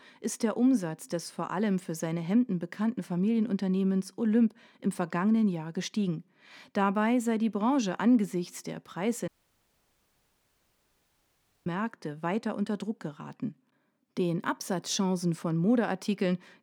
ist der Umsatz des vor allem für seine Hemden bekannten Familienunternehmens Olymp im vergangenen Jahr gestiegen. Dabei sei die Branche angesichts der Preissensibilität Märkte weiter unter Druck geraten. Den Absatzchancen von Modeartikeln